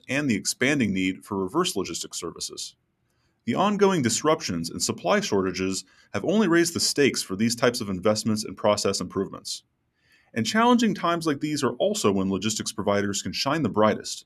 and the expanding need for reverse logistics services. The ongoing disruptions and supply shortages have only raised the stakes for these types of investments and process improvements. And challenging times like these are also when logistics providers can shine the brightest.